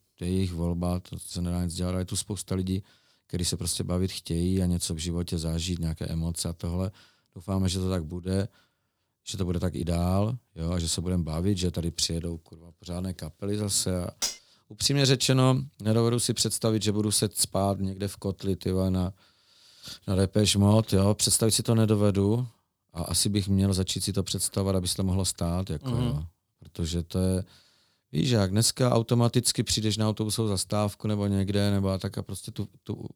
to je jejich volba, to se nedá nic dělat. Ale je tu spousta lidí, kteří se prostě bavit chtějí a něco v životě zažít, nějaké emoce a tohle. Doufáme, že to tak bude, že to bude tak ideál, jo, a že se budeme bavit, že tady přijedou kurva pořádné kapely zase. A upřímně řečeno, nedovedu si představit, že budu se spát někde v kotli, ty na, na repež mod, jo, představit si to nedovedu, a asi bych měl začít si to představovat, aby se to mohlo stát. Jako, mm-hmm. jo. Protože to je, víš, jak dneska automaticky přijdeš na autobusovou zastávku nebo někde nebo a, tak a prostě tu, tu,